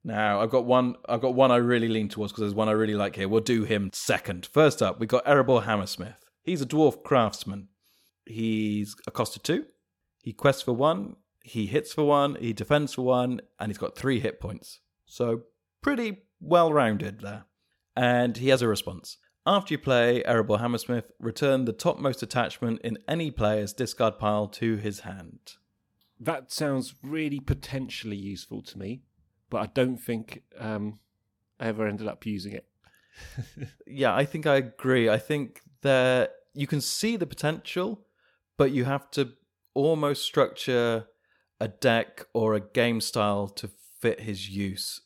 Now I've got one. I've got one I really lean towards because there's one I really like here. We'll do him second. First up, we've got Erebor Hammersmith. He's a dwarf craftsman. He's a cost of two. He quests for one. He hits for one. He defends for one, and he's got three hit points. So pretty well rounded there. And he has a response after you play Erebor Hammersmith. Return the topmost attachment in any player's discard pile to his hand. That sounds really potentially useful to me. But I don't think um, I ever ended up using it. yeah, I think I agree. I think that you can see the potential, but you have to almost structure a deck or a game style to fit his use. Uh,